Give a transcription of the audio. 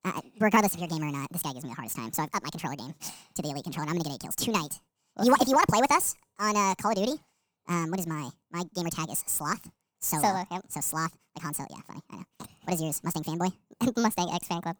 Uh, regardless if you're a gamer or not, this guy gives me the hardest time. So I've upped my controller game to the elite controller and I'm gonna get eight kills tonight. We'll if you want, if you wanna play with us on uh, Call of Duty, um what is my my gamer tag is sloth. Solo uh, solo, uh, yep. Yeah. So sloth like Han Solo yeah, funny, I know. What is yours? Mustang fanboy? Mustang X fan club.